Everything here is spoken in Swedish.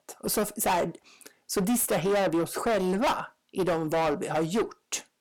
Och så, så, här, så distraherar vi oss själva i de val vi har gjort.